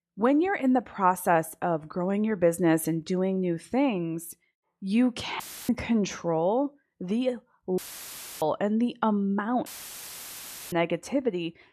when you're in the process of growing your business and doing new things, you can control the level and the amount negativity